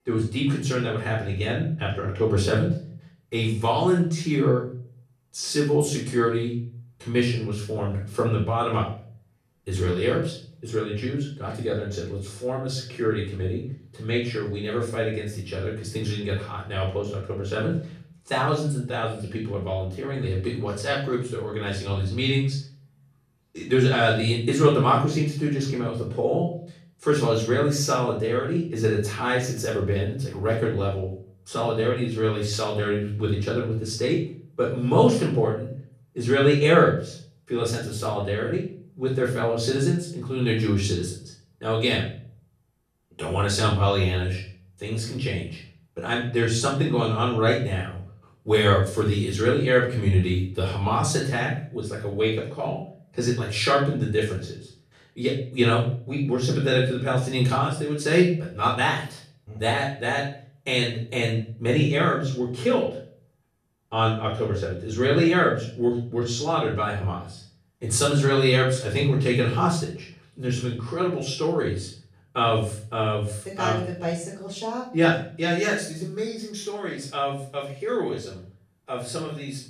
There was deep concern that would happen again after October 7th. A volunteer civil security commission was formed from the bottom up. Israeli Arabs, Israeli Jews got together and said, let's form a security committee to make sure we never fight against each other because things are going to get hot now post october 7th thousands and thousands of people are volunteering they have big whatsapp groups they're organizing all these meetings there's uh, the israel democracy institute just came out with a poll first of all israeli solidarity is at its highest it's ever been it's like record level solidarity israeli solidarity with each other and with the state but most important israeli arabs feel a sense of solidarity with their fellow citizens including their jewish citizens now again don't want to sound Pollyannish. Things can change, but I'm. There's something going on right now where, for the Israeli Arab community, the Hamas attack was like a wake-up call because it like sharpened the differences. Yeah, you know, we are sympathetic to the Palestinian cause. They would say, but not that, mm. that, that. And and many Arabs were killed on October seventh. Israeli Arabs were were slaughtered by Hamas, and some Israeli Arabs I think were taken hostage. And there's some incredible stories. Of of the guy uh, with the bicycle shop. Yeah. Yeah. Yes. These amazing stories of, of heroism of